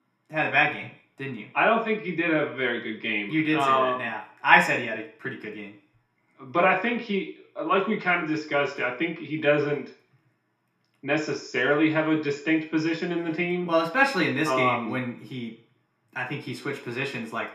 had a bad game, didn't you? I don't think he did have a very good game. You did say um, that, yeah. I said he had a pretty good game, but I think he, like we kind of discussed, I think he doesn't necessarily have a distinct position in the team. Well, especially in this game um, when he, I think he switched positions like